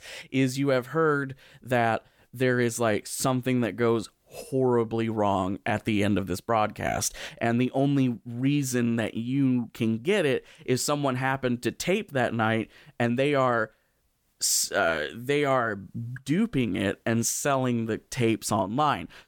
is you have heard that there is like something that goes on. Horribly wrong at the end of this broadcast. And the only reason that you can get it is someone happened to tape that night and they are. Uh, they are duping it and selling the tapes online